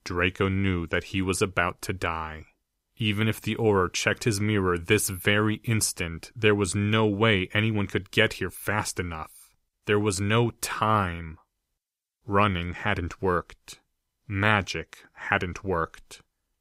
Draco knew that he was about to die. Even if the aura checked his mirror this very instant, there was no way anyone could get here fast enough. There was no time. Running hadn't worked. Magic hadn't worked.